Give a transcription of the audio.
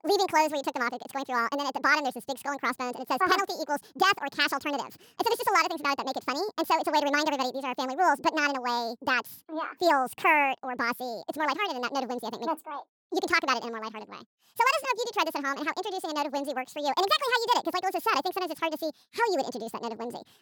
leaving clothes where you took them off it's going through all and then at the bottom there's this big skull and crossbones and it says uh-huh. penalty equals death or cash alternative and so there's just a lot of things about it that make it funny and so it's a way to remind everybody these are our family rules but not in a way that yeah. feels curt or bossy it's more lighthearted and that note of whimsy i think makes that's great it, you can talk about it in a more lighthearted way so let us know if you do try this at home and how introducing a note of whimsy works for you and exactly how you did it. Because like Alyssa said, I think sometimes it's hard to see how you would introduce that note of whimsy.